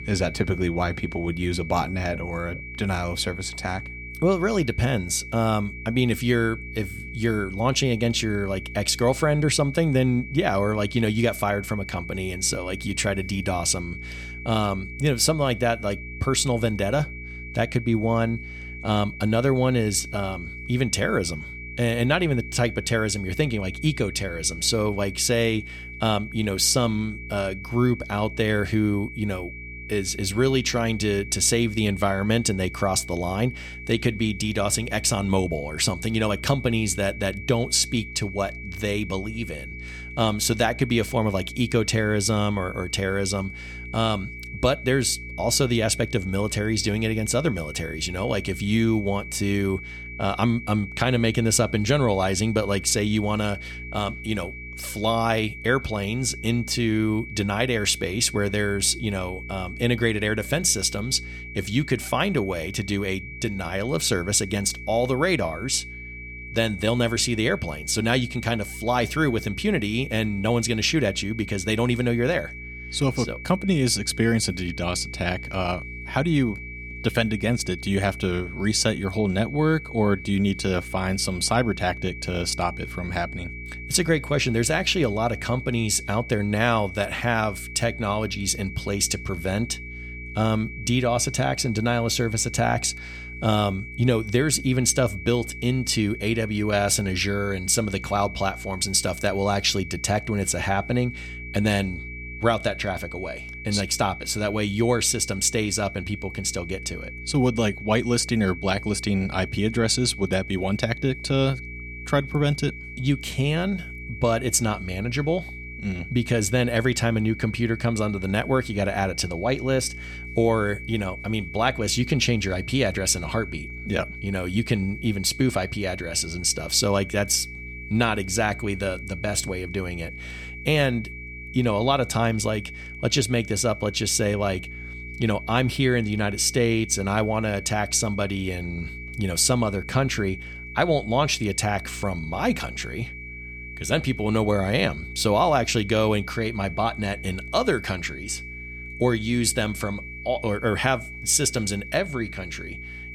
Is that typically why people would use a botnet or a denial of service attack? Well, it really depends. Um, I mean, if you're if you're launching against your like ex girlfriend or something, then yeah. Or like you know, you got fired from a company and so like you try to DDoS them. Um, you know, something like that, like personal vendetta. That could be one. Um, another one is um, even terrorism. And not even the type of terrorism you're thinking, like eco terrorism. So, like, say, um, you know, some uh, group out there who, you know, is is really trying to to save the environment and they cross the line, they could be DDoSing ExxonMobil or something, you know, like companies that, that don't speak to what they believe in. Um, so that could be a form of like eco terrorism or, or terrorism. Um, but there's also the aspect of militaries doing it against other militaries, you know, like if you want to. Uh, i'm I'm kind of making this up and generalizing but like say you want to um, you know fly airplanes into denied airspace where there's you know um, integrated air defense systems if you could find a way to do a denial of service against all the radars then they'll never see the airplane so now you can kind of fly through with impunity and no one's going to shoot at you because they don't even know you're there so if a so. company is experiencing a ddos attack uh, how do you Defend against it? Do you have to reset your whole network or do you need to find some cyber tactic to stop it from happening? That's a great question. There's actually a lot of companies out there now that have technologies in place to prevent um, DDoS attacks and denial of service attacks. Um, you know, there's even stuff built into AWS and Azure and some of the cloud platforms and stuff that will actually detect when it's a happening and then route that traffic away and like stop it so that way your system stays up and people can still get to it. So would like whitelisting or blacklisting IP addresses would that be one tactic to try to prevent it? You can, but it's not manageable mm. because then every time a new computer comes onto the network you got to add it to the whitelist or, you know, I mean blacklist, you can change your IP address in a heartbeat. Yeah. You know, you can even spoof IP addresses and stuff. So like that's not exactly the the best way of doing it. And you know a lot of times like let's just make this up let's just say like you know i'm here in the united states and i want to attack somebody in you know some other country i won't launch the attack from my country because then people will know where i am so i'll actually go and create my botnet in other countries or use them from all, or, or have systems in every country